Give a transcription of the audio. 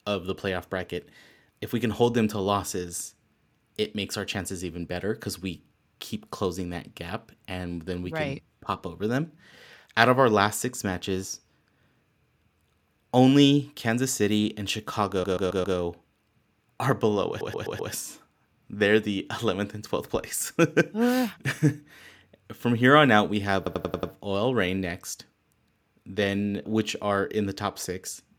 of the playoff bracket, if we can hold them to losses, it makes our chances even better cuz we keep closing that gap and then we right. can pop over them. Out of our last 6 matches, only Kansas City and Chicago are below us they're the 11th and 12th place. from here on out, we have oil rain next, then which are in the top six.